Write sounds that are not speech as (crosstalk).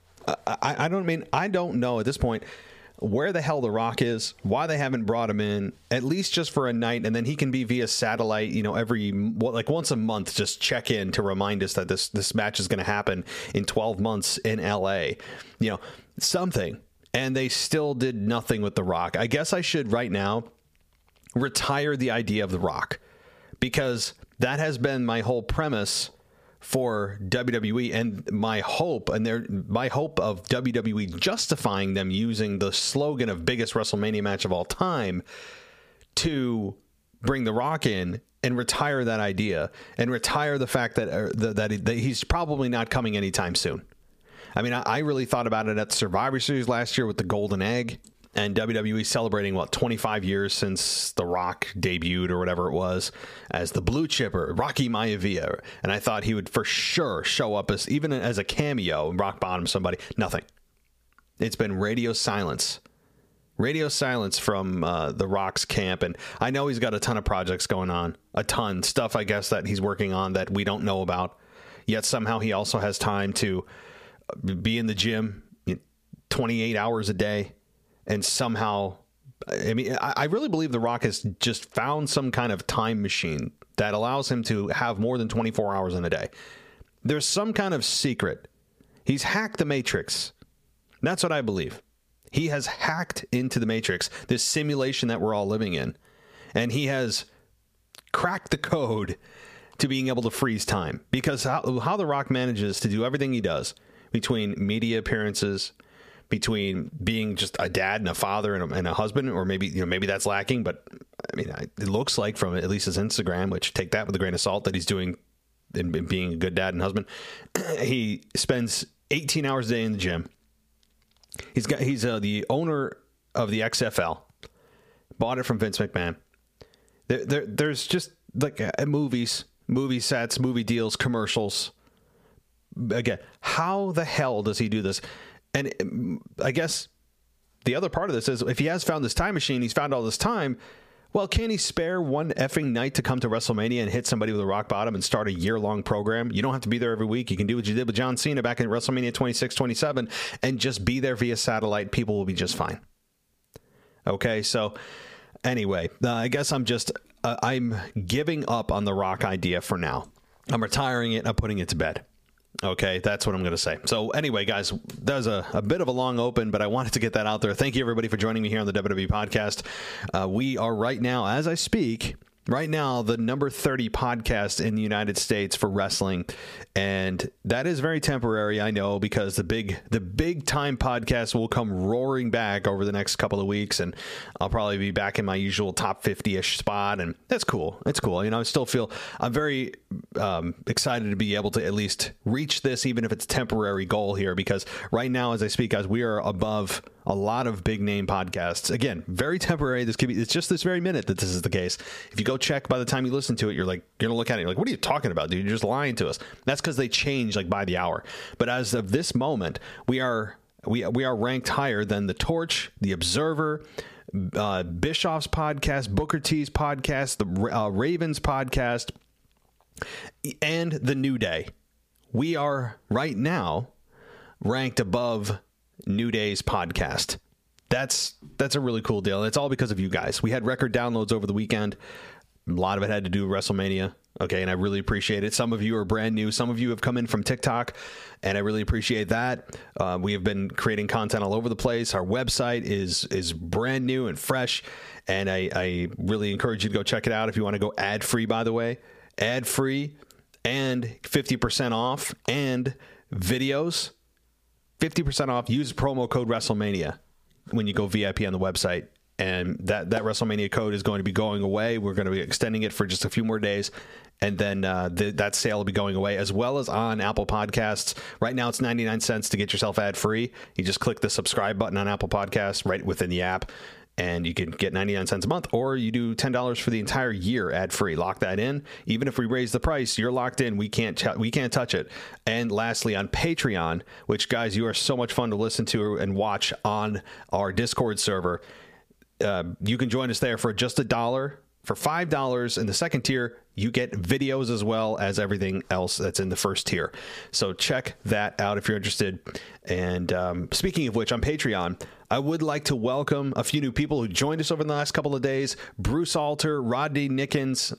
I, I, I don't mean i don't know at this point where the hell the rock is why they haven't brought him in at least just for a night and then he can be via satellite you know every like once a month just check in to remind us that this, this match is going to happen in 12 months in la you know something and they still did nothing with the rock i guess i should right now retire the idea of the rock because that has been my whole premise for WWE and my hope, and their, my hope of WWE justifying them using the slogan of "biggest WrestleMania match of all time" to bring The Rock in and retire that idea and retire the fact that uh, that, that he's probably not coming anytime soon. I mean, I, I really thought about it at Survivor Series last year with the Golden Egg and WWE celebrating what 25 years since The Rock debuted or whatever it was as the blue chipper rocky Maivia, and i thought he would for sure show up as even as a cameo rock bottom somebody nothing it's been radio silence radio silence from uh, the rock's camp and i know he's got a ton of projects going on a ton stuff i guess that he's working on that we don't know about yet somehow he also has time to be in the gym 28 hours a day and somehow I mean, I really believe The Rock has just found some kind of time machine that allows him to have more than twenty-four hours in a day. There's some kind of secret. He's hacked the Matrix. That's what I believe. He has hacked into the Matrix, this simulation that we're all living in, and he has cracked the code to being able to freeze time. Because how how The Rock manages to do everything he does between media appearances. Between being just a dad and a father and a, and a husband, or maybe you know maybe that's lacking, but I mean I, it looks like from at least his Instagram, which take that with a grain of salt, that he's doing in, in being a good dad and husband. (clears throat) he spends eighteen hours a day in the gym. He's got he's uh, the owner of the XFL, bought it from Vince McMahon. There, there there's just like movies, movie sets, movie deals, commercials. Again, how the hell does he do this? and i guess the other part of this is if he has found this time machine he's found all this time well can he spare one effing night to come to wrestlemania and hit somebody with a rock bottom and start a year-long program you don't have to be there every week you can do what you did with john cena back in wrestlemania 26-27 and just be there via satellite people will be just fine okay so anyway uh, i guess i'm just uh, i'm giving up on the rock idea for now i'm retiring it i'm putting it to bed Okay, that's what I'm gonna say. So anyway, guys, that was a, a bit of a long open, but I wanted to get that out there. Thank you everybody for joining me here on the WWE podcast. Uh, we are right now, as I speak, right now the number thirty podcast in the United States for wrestling. And that is very temporary, I know, because the big the big time podcast will come roaring back over the next couple of weeks and I'll probably be back in my usual top fifty-ish spot, and that's cool. It's cool, you know. I still feel I'm very um, excited to be able to at least reach this, even if it's a temporary goal here. Because right now, as I speak, guys, we are above a lot of big name podcasts. Again, very temporary. This could be—it's just this very minute that this is the case. If you go check by the time you listen to it, you're like you're gonna look at it. you're Like, what are you talking about, dude? You're just lying to us. That's because they change like by the hour. But as of this moment, we are we we are ranked higher than the Torch, the Observer. Uh, Bischoff's podcast, Booker T's podcast, the uh, Ravens podcast, and the New Day. We are right now ranked above New Day's podcast. That's, that's a really cool deal. It's all because of you guys. We had record downloads over the weekend. A lot of it had to do with WrestleMania. Okay. And I really appreciate it. Some of you are brand new, some of you have come in from TikTok, and I really appreciate that. Uh, we have been creating content all over the place. Our website is is brand new and fresh, and I, I really encourage you to go check it out. If you want to go ad free, by the way, ad free and fifty percent off, and videos fifty percent off. Use promo code WrestleMania when you go VIP on the website, and that, that WrestleMania code is going to be going away. We're going to be extending it for just a few more days. And then uh, that sale will be going away, as well as on Apple Podcasts. Right now, it's ninety nine cents to get yourself ad free. You just click the subscribe button on Apple Podcasts right within the app, and you can get ninety nine cents a month, or you do ten dollars for the entire year ad free. Lock that in. Even if we raise the price, you're locked in. We can't we can't touch it. And lastly, on Patreon, which guys you are so much fun to listen to and watch on our Discord server, uh, you can join us there for just a dollar, for five dollars in the second tier. You get videos as well as everything else that's in the first tier. So, check that out if you're interested. And um, speaking of which, on Patreon, I would like to welcome a few new people who joined us over the last couple of days Bruce Alter, Rodney Nickens.